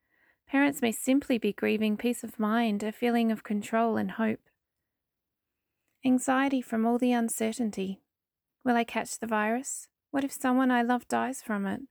Parents may simply be grieving peace of mind, a feeling of control and hope. Anxiety from all the uncertainty. Will I catch the virus? What if someone I love dies from it?